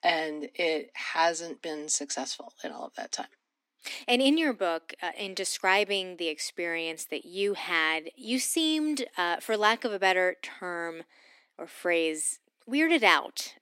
and it hasn't been successful in all of that time. And in your book, uh, in describing the experience that you had, you seemed, uh, for lack of a better term or phrase, weirded out